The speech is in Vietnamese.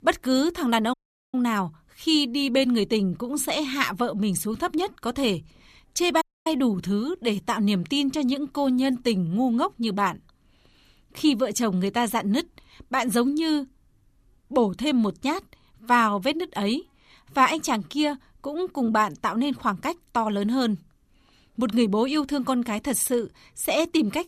Bất cứ thằng đàn ông nào khi đi bên người tình cũng sẽ hạ vợ mình xuống thấp nhất có thể, chê bai đủ thứ để tạo niềm tin cho những cô nhân tình ngu ngốc như bạn. Khi vợ chồng người ta dạn nứt, bạn giống như bổ thêm một nhát vào vết nứt ấy và anh chàng kia cũng cùng bạn tạo nên khoảng cách to lớn hơn. Một người bố yêu thương con cái thật sự sẽ tìm cách